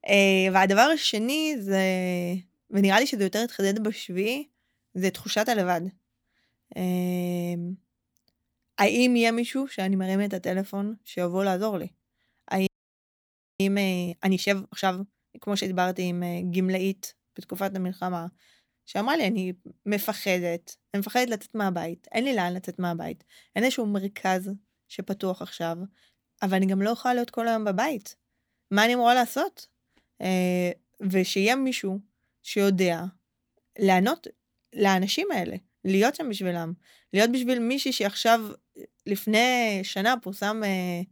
והדבר השני זה, ונראה לי שזה יותר התחדד בשביעי, זה תחושת הלבד. האם יהיה מישהו שאני מרימה את הטלפון שיבוא לעזור לי? האם אני אשב עכשיו, כמו שהדיברתי עם גמלאית בתקופת המלחמה, שאמרה לי, אני מפחדת, אני מפחדת לצאת מהבית, אין לי לאן לצאת מהבית, אין איזשהו מרכז שפתוח עכשיו. אבל אני גם לא אוכל להיות כל היום בבית. מה אני אמורה לעשות? ושיהיה מישהו שיודע לענות לאנשים האלה, להיות שם בשבילם, להיות בשביל מישהי שעכשיו, לפני שנה פורסם